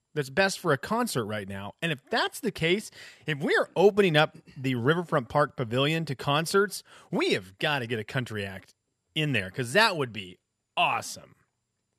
That's best for a concert right now, and if that's the case, if we are opening up the Riverfront Park Pavilion to concerts, we have got to get a country act in there because that would be awesome.